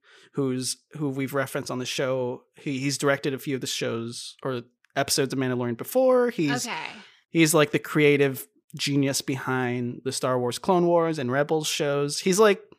who's who we've referenced on the show. He, he's directed a few of the shows or episodes of Mandalorian before. He's okay. he's like the creative genius behind the Star Wars Clone Wars and Rebels shows. He's like